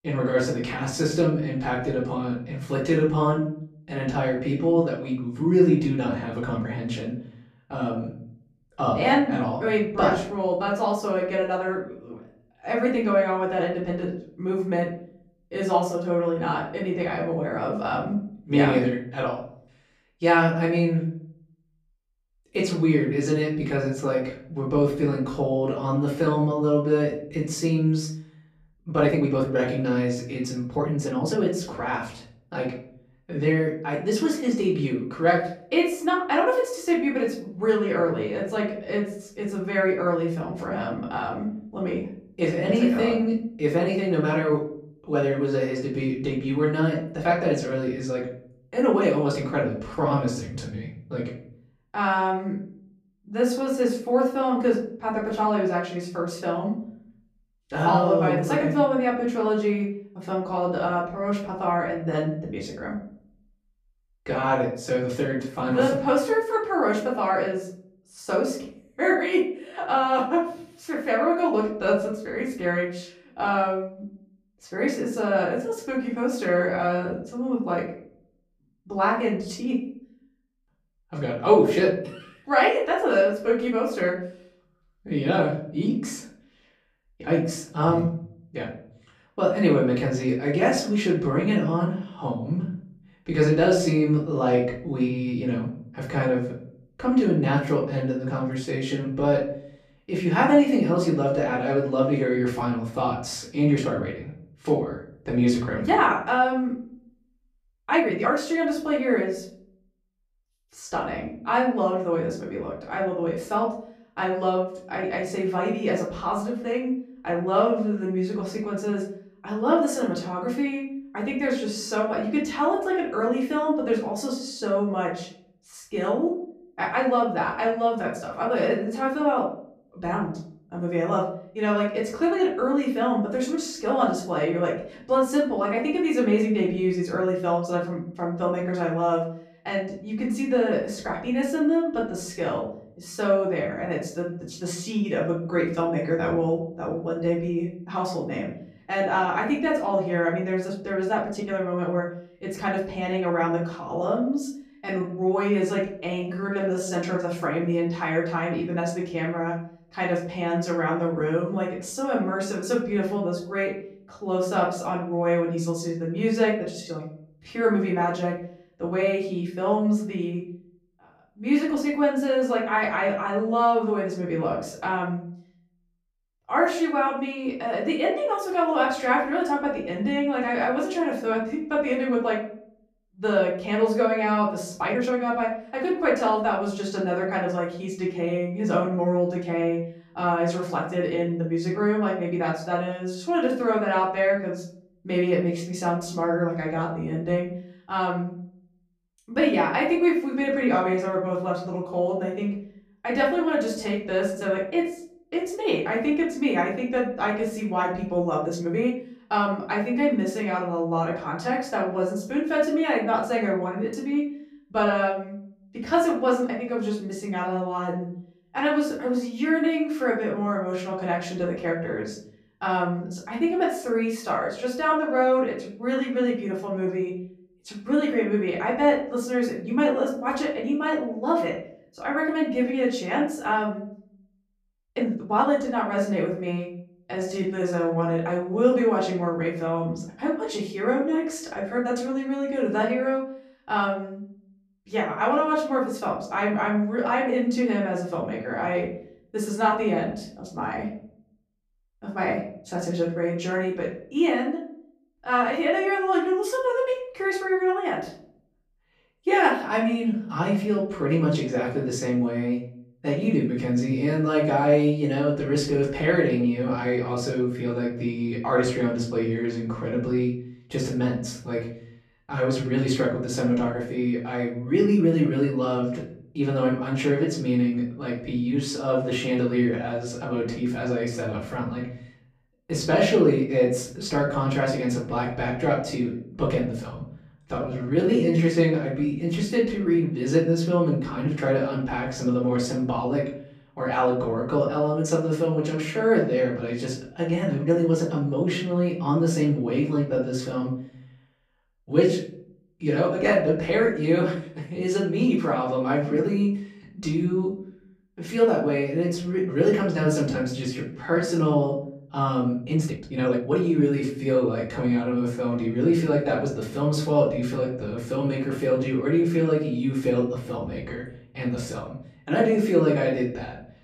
in regards to the caste system impacted upon inflicted upon an entire people that we really do not have a comprehension um of and at all I mean brush rule. That's also again another everything going on with that independent movement is also totally not anything I am aware of, um, me yeah. neither at all, yeah, I mean, it's weird, isn't it because it's like we're both feeling cold on the film a little bit. it seems, but I think we both recognize its importance and also its craft like there i this was his debut, correct It's not I don't know if it's to debut, but it's really early. it's like it's it's a very early film for him. um, let me if anything, me take a look. if anything, no matter. What, whether it was a, his debu- debut or not the fact that it's early is like in a way almost incredibly promising to me like um, this was his fourth film because Pathar pachali was actually his first film oh, followed by the okay. second film in the apu trilogy a film called uh, parosh pathar and then the music room got it so the third final the fi- poster for parosh pathar is so scary uh, so if everyone go look at this it's very scary um, it's very, It's a. It's a spooky poster. Uh, someone with like, blackened teeth. I've got. It. Oh shit. right. That's a spooky poster. Yeah. Eeks. Yikes. Yikes. Um. Yeah. yeah. Well. Anyway, Mackenzie. I guess we should bring it on home, because it does seem like we, you know, have kind of come to a natural end in the conversation. But if you have anything else you'd love to add, I would love to hear your final thoughts and your star rating. For the music room. Yeah, Um, I agree. The artistry on display here is stunning. I loved the way this movie looked. I love the way it felt. I loved, I, I say vibey as a positive thing. I love the musical sequences. I love the cinematography. I think there's just so much. You could tell it's like an early film, but there's also so much skill. I, I love that. I love that stuff. I It's how I feel about Bound, a movie I love. You know, like it's clearly an early film, but there's so much skill on display. You're like Blood Simple. Like I think of these amazing debuts, these early films that I'm from from filmmakers I love, and you can see the scrappiness in them, but the skill is so there, and it's the it's the seed of a great filmmaker that will that will one day be a household name. And uh, I think that's all here. I mean, there's this there was that particular moment where it's kind of panning around the columns, and Roy is like anchored in the center of the frame the entire time, even as the camera kind of pans around the room like it's so immersive it's so beautiful those great close-ups on Roy when he's listening to the music that just feel like pure movie magic the way he films the uh, musical sequences like I, I I love the way this movie looks um artistry wowed me uh, the ending also got a little abstract we didn't really talk about the ending like I, I wasn't trying to feel, I think about the ending with like the candles going out the spider showing up I, I couldn't quite tell if that was just another kind of like he's decaying his own moral decay uh, is reflected in the music room like maybe that's what that is just wanted to throw that out there because maybe it makes me sound smarter like i got the ending um, but yeah i think we've we've made it pretty obvious that we're both left a little cold and i think i definitely want to just take this and say like it's, it's me i think it's me i think that i could see why people love this movie um, I think I'm missing out on a lot of context that wasn't spoon fed to me. I'm not saying I wanted it to be, but um, because it wasn't, I think I was just missing out on a lot. And, and I was, I was yearning for a bit more emotional connection to the characters. Um, so I think I'm at three stars. Just down the road, it's a really, really beautiful movie. It's a really great movie. I bet listeners, you might l- watch it and you might love it. So I recommend giving it a chance. Um, and while it did not resonate with me. As deeply as I wanted. I will be watching more Ray films. I might watch a hero next. I've heard that's really, really good. The hero. Um yeah, I want to watch more of his films. I'm I'm am re- i I'm into him as a filmmaker. I this is not the end of my of my Satoshi Ray journey. But Ian, uh I know you're a little you're a little simpler than me. I'm curious where you're gonna land. Yeah, I mean, I feel pretty much exactly the same way. That you do, Mackenzie, and like I, you know, at the risk of parroting you, I also feel like the artistry on display here is incredibly just immense. Like, I was really struck with the cinematography. I really, really, really loved, even though I'm unsure of its meaning. Like the use of the chandelier as a motif, as I said up front. Like, especially its stark contrast against a black backdrop to bookend the film. That was really interesting. I'd be interested to revisit this film and kind of try to unpack some of the more symbolic or allegorical elements of the film, which I'm sure are there, but I just, again, I really wasn't emotionally on the same wavelength of this film, which, you know, again, to parrot you is a me problem. I really do feel that way. And it re- really comes down sometimes to just your personal. Um, instinct, you know, like what do you really feel like coming out of a film? Do you really feel like that was the film's fault? Do you feel like the filmmaker failed you? Or do you feel like you failed the filmmaker and the film? And I do feel like I did that,